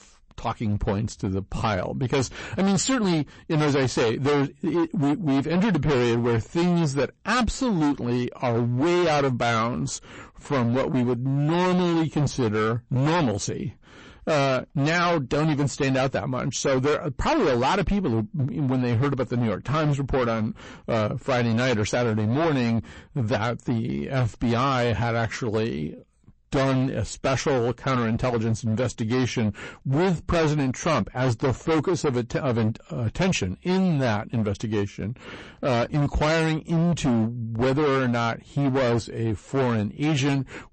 Talking points to the pile. Because, I mean, certainly, you know as I say, it, we, we've entered a period where things that absolutely are way out of bounds from what we would normally consider normalcy uh, now don't even stand out that much. So, there are probably a lot of people who, when they heard about the New York Times report on uh, Friday night or Saturday morning, that the FBI had actually. Done a special counterintelligence investigation with President Trump as the focus of, att- of in- uh, attention in that investigation, uh, inquiring into whether or not he was a foreign agent,